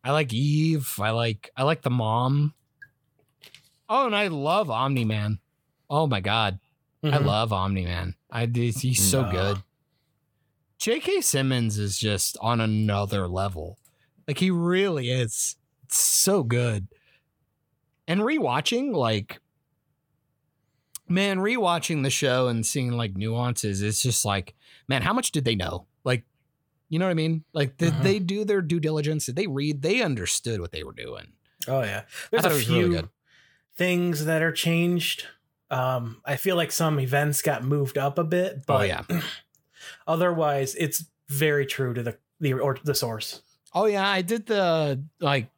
I like Eve. I like I like the mom. Oh, and I love Omni Man. Oh my god, mm-hmm. I love Omni Man. I he's no. so good. J.K. Simmons is just on another level. Like he really is it's so good. And rewatching, like. Man, rewatching the show and seeing like nuances, it's just like, man, how much did they know? Like, you know what I mean? Like, did uh-huh. they do their due diligence? Did they read? They understood what they were doing. Oh yeah, there's I a it was few really good. things that are changed. Um, I feel like some events got moved up a bit. But oh yeah. otherwise, it's very true to the, the or the source. Oh yeah, I did the like